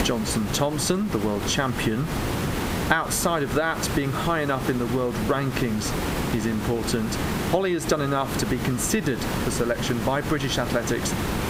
Johnson-Thompson the world champion outside of that being high enough in the world rankings is important. Holly has done enough to be considered for selection by British Athletics,